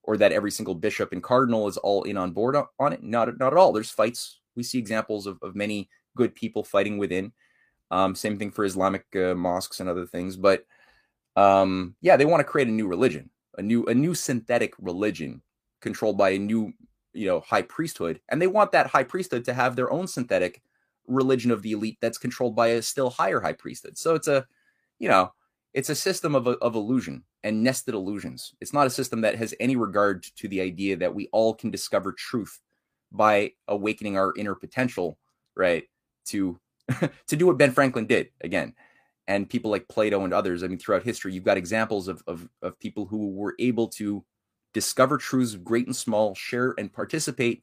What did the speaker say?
or that every single bishop and cardinal is all in on board on, on it? Not, not at all. there's fights we see examples of, of many good people fighting within um, same thing for Islamic uh, mosques and other things but um, yeah they want to create a new religion. A new a new synthetic religion controlled by a new you know high priesthood, and they want that high priesthood to have their own synthetic religion of the elite that's controlled by a still higher high priesthood. so it's a you know it's a system of, of illusion and nested illusions. It's not a system that has any regard to the idea that we all can discover truth by awakening our inner potential right to to do what Ben Franklin did again and people like plato and others i mean throughout history you've got examples of, of of people who were able to discover truths great and small share and participate